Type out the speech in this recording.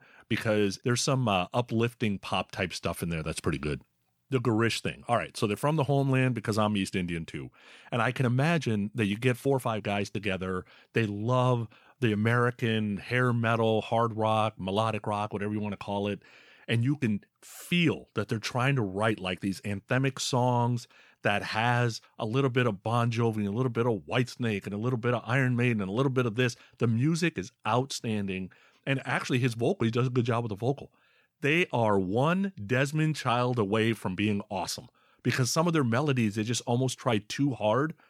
because there's some uh, uplifting pop type stuff in there that's pretty good. The Garish thing. All right. So they're from the homeland because I'm East Indian too. And I can imagine that you get four or five guys together. They love the American hair metal, hard rock, melodic rock, whatever you want to call it. And you can feel that they're trying to write like these anthemic songs that has a little bit of bon jovi a little bit of white snake and a little bit of iron maiden and a little bit of this the music is outstanding and actually his vocal he does a good job with the vocal they are one desmond child away from being awesome because some of their melodies they just almost try too hard